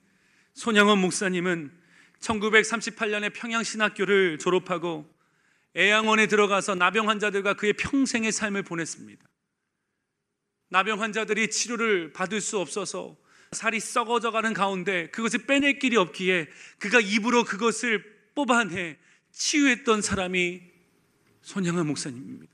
손양원 목사님은 1938년에 평양신학교를 졸업하고 애양원에 들어가서 나병 환자들과 그의 평생의 삶을 보냈습니다. 나병 환자들이 치료를 받을 수 없어서 살이 썩어져 가는 가운데 그것을 빼낼 길이 없기에 그가 입으로 그것을 뽑아내 치유했던 사람이 손양원